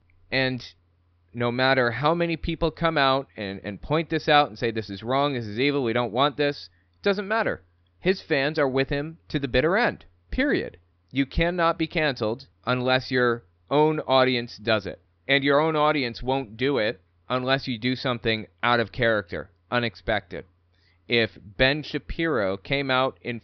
And no matter how many people come out and, and point this out and say, This is wrong, this is evil, we don't want this. Doesn't matter. His fans are with him to the bitter end. Period. You cannot be canceled unless your own audience does it. And your own audience won't do it unless you do something out of character, unexpected. If Ben Shapiro came out in